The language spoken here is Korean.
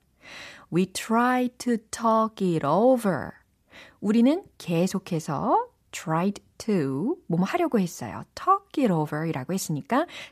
We tried to talk it over. 우리는 계속해서 tried to 뭐 하려고 했어요. talk it over 이라고 했으니까